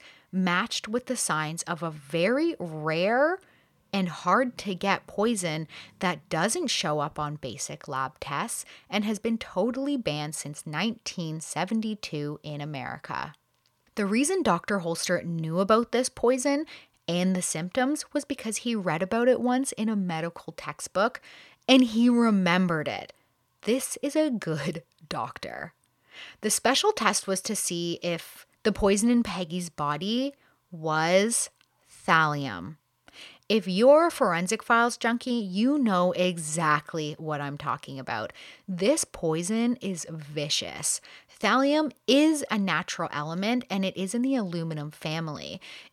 matched with the signs of a very rare. And hard to get poison that doesn't show up on basic lab tests and has been totally banned since 1972 in America. The reason Dr. Holster knew about this poison and the symptoms was because he read about it once in a medical textbook and he remembered it. This is a good doctor. The special test was to see if the poison in Peggy's body was thallium. If you're a forensic files junkie, you know exactly what I'm talking about. This poison is vicious. Thallium is a natural element and it is in the aluminum family.